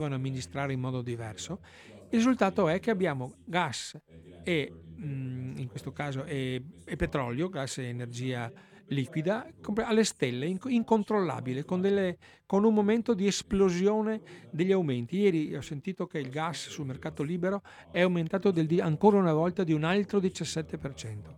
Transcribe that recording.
amministrare in modo diverso. Il risultato è che abbiamo gas e in questo caso è, è petrolio, gas e energia liquida alle stelle incontrollabile con, delle, con un momento di esplosione degli aumenti. Ieri ho sentito che il gas sul mercato libero è aumentato del, ancora una volta di un altro